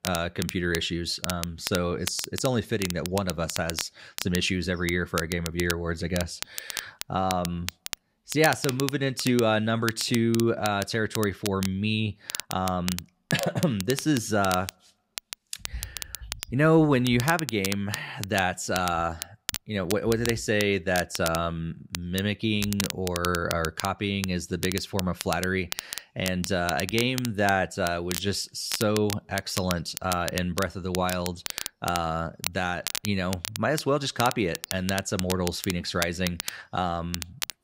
uh computer issues. Um so it's it's only fitting that one of us has some issues every year for our Game of Year Awards, I guess. Um so yeah, so moving into uh number two uh territory for me. Um this is uh you know, when you have a game that's uh you know, what, what do they say that um, mimicking or, or copying is the biggest form of flattery? And uh, a game that uh, was just so excellent uh, in Breath of the Wild uh, that, you know, might as well just copy it. And that's Immortals Phoenix Rising. Um,